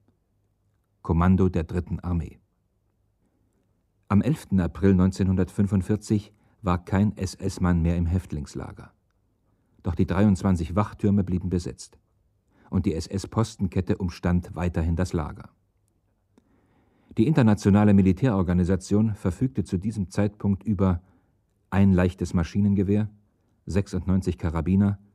Kommando der Dritten Armee. Am 11. April 1945 war kein SS-Mann mehr im Häftlingslager. Doch die 23 Wachtürme blieben besetzt. Und die SS-Postenkette umstand weiterhin das Lager. Die internationale Militärorganisation verfügte zu diesem Zeitpunkt über ein leichtes Maschinengewehr, 96 Karabiner,